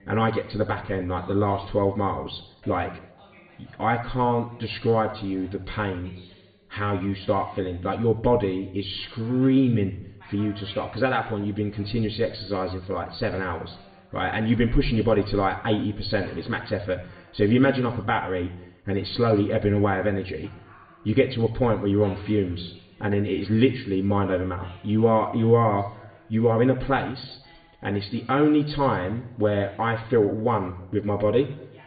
and I get to the back end, like the last 12 miles, like I can't describe to you the pain, how you start feeling, like your body is screaming for you to stop because at that point you've been continuously exercising for like 7 hours right and you've been pushing your body to like 80% of its max effort so if you imagine like a battery and it's slowly ebbing away of energy you get to a point where you're on fumes and then it's literally mind over matter you are you are you are in a place and it's the only time where i feel one with my body